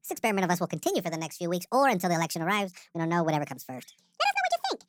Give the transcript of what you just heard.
This experiment of us will continue for the next few weeks, or until the election arrives. We don't know whatever comes first. Let us know what you think.